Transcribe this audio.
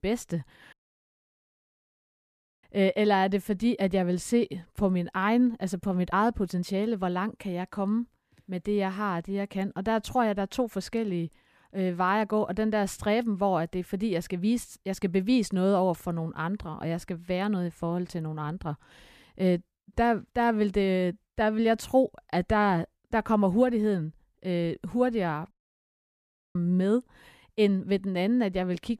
bedste, Eller er det fordi, at jeg vil se på, min egen, altså på mit eget potentiale, hvor langt kan jeg komme med det, jeg har og det, jeg kan? Og der tror jeg, at der er to forskellige øh, at gå, og den der stræben, hvor at det er fordi, jeg skal, vise, jeg skal bevise noget over for nogle andre, og jeg skal være noget i forhold til nogle andre, øh, der, der, vil det, der vil jeg tro, at der, der kommer hurtigheden øh, hurtigere, hurtigere med, end ved den anden, at jeg vil